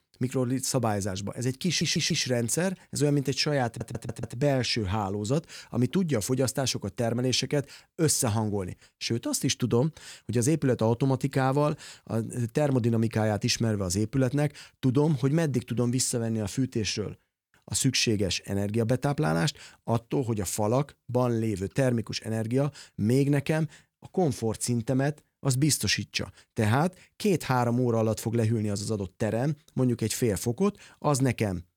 szabályzásba. Ez egy kis rendszer, ez olyan, mint egy saját belső hálózat, ami tudja a fogyasztásokat, termeléseket összehangolni. Sőt, azt is tudom, hogy az épület automatikával, a termodinamikáját ismerve az épületnek, tudom, hogy meddig tudom visszavenni a fűtésről a szükséges energiabetáplálást, attól, hogy a falakban lévő termikus energia még nekem a komfort szintemet az biztosítsa. Tehát két-három óra alatt fog lehűlni az az adott terem, mondjuk egy fél fokot, az nekem